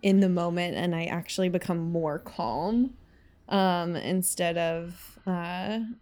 in the moment and i actually become more calm um, instead of